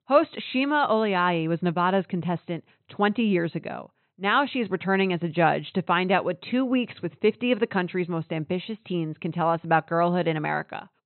Host Shima Oleayi was Nevada's contestant 20 years ago. Now she's returning as a judge to find out what two weeks with 50 of the country's most ambitious teens can tell us about girlhood in America.